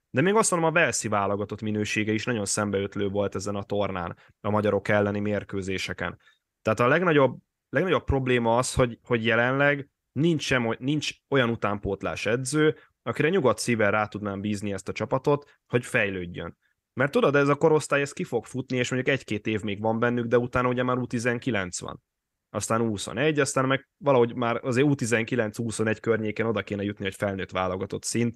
de még azt mondom, a velszi válogatott minősége is nagyon szembejötlő volt ezen a tornán, a magyarok elleni mérkőzéseken. Tehát a legnagyobb, legnagyobb probléma az, hogy, hogy jelenleg nincs, sem, nincs olyan utánpótlás edző, akire nyugodt szíven rá tudnám bízni ezt a csapatot, hogy fejlődjön. Mert tudod, ez a korosztály, ez ki fog futni, és mondjuk egy-két év még van bennük, de utána ugye már U19 van. Aztán U21, aztán meg valahogy már azért U19-21 környéken oda kéne jutni egy felnőtt válogatott szint.